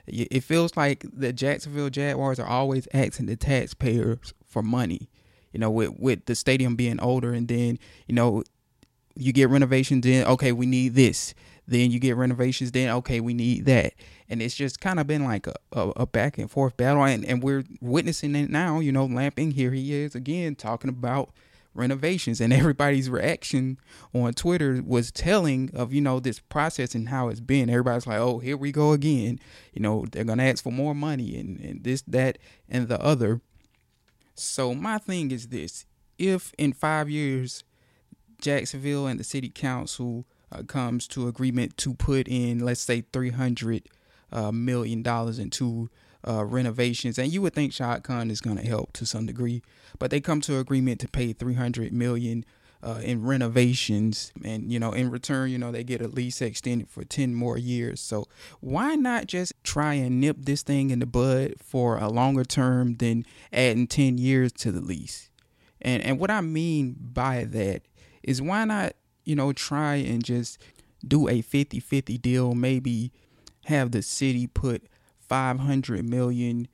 it feels like the Jacksonville Jaguars are always asking the taxpayers for money. You know, with with the stadium being older and then, you know, you get renovations in, okay, we need this. Then you get renovations, then okay, we need that, and it's just kind of been like a, a, a back and forth battle. And, and we're witnessing it now, you know. Lamping here he is again talking about renovations, and everybody's reaction on Twitter was telling of you know this process and how it's been. Everybody's like, Oh, here we go again, you know, they're gonna ask for more money and, and this, that, and the other. So, my thing is this if in five years Jacksonville and the city council. Uh, comes to agreement to put in let's say three hundred uh, million dollars into uh renovations and you would think Shotgun is going to help to some degree but they come to agreement to pay 300 million uh in renovations and you know in return you know they get a lease extended for 10 more years so why not just try and nip this thing in the bud for a longer term than adding 10 years to the lease and and what i mean by that is why not you know try and just do a 50 50 deal maybe have the city put 500 million